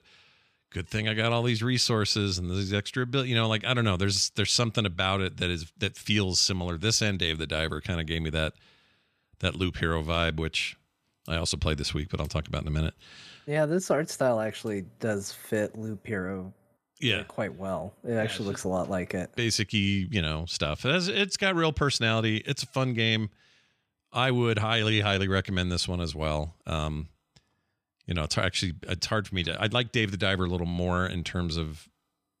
good thing i got all these resources and these extra abilities you know like i don't know there's there's something about it that is that feels similar this end dave the diver kind of gave me that that loop hero vibe which i also played this week but i'll talk about in a minute yeah this art style actually does fit loop hero yeah quite well it yeah, actually looks a lot like it basically you know stuff it has, it's got real personality it's a fun game i would highly highly recommend this one as well um you know it's actually it's hard for me to i'd like dave the diver a little more in terms of